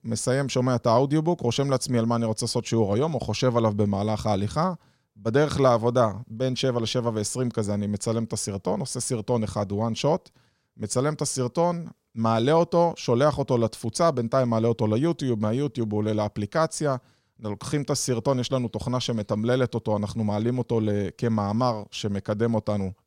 מסיים, שומע את האודיובוק, רושם לעצמי על מה אני רוצה לעשות שיעור היום, או חושב עליו במהלך ההליכה. בדרך לעבודה, בין שבע לשבע ועשרים כזה, אני מצלם את הסרטון, עושה סרטון אחד, one shot, מצלם את הסרטון, מעלה אותו, שולח אותו לתפוצה, בינתיים מעלה אותו ליוטיוב, מהיוטיוב הוא עולה לאפליקציה. אנחנו לוקחים את הסרטון, יש לנו תוכנה שמתמללת אותו, אנחנו מעלים אותו כמאמר שמקדם אותנו